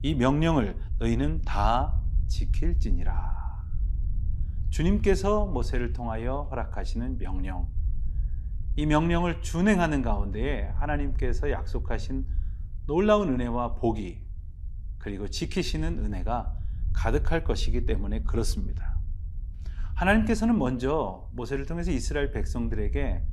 이 명령을 너희는 다 지킬지니라. 주님께서 모세를 통하여 허락하시는 명령. 이 명령을 준행하는 가운데에 하나님께서 약속하신 놀라운 은혜와 복이 그리고 지키시는 은혜가 가득할 것이기 때문에 그렇습니다. 하나님께서는 먼저 모세를 통해서 이스라엘 백성들에게